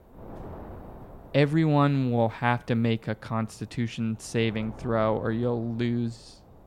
everyone will have to make a constitution saving throw or you'll lose